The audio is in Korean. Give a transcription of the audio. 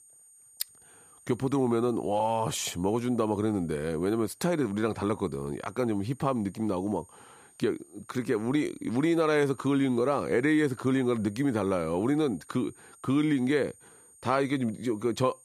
교포들 보면은 와씨 먹어준다 막 그랬는데 왜냐면 스타일이 우리랑 달랐거든. 약간 좀 힙합 느낌 나고 막 그렇게 우리 우리나라에서 그을린 거랑 LA에서 그을린 거랑 느낌이 달라요. 우리는 그 그을린 게다 이렇게 좀저